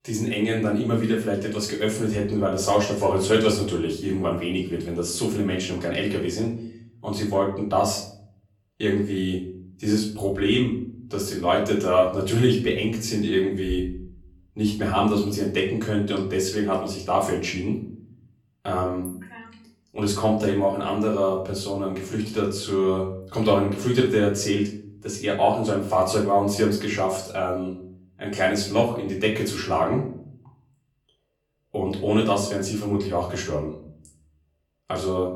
diesen Engen dann immer wieder vielleicht etwas geöffnet hätten, weil der Sauerstoff in so etwas natürlich irgendwann wenig wird, wenn das so viele Menschen im kleinen LKW sind. Und sie wollten das irgendwie dieses Problem, dass die Leute da natürlich beengt sind irgendwie nicht mehr haben, dass man sie entdecken könnte und deswegen hat man sich dafür entschieden. Ähm, okay. Und es kommt da eben auch ein anderer Person, ein Geflüchteter zur, kommt auch ein Geflüchteter, der erzählt, dass er auch in so einem Fahrzeug war und sie haben es geschafft, ein, ein kleines Loch in die Decke zu schlagen. Und ohne das wären sie vermutlich auch gestorben. Also,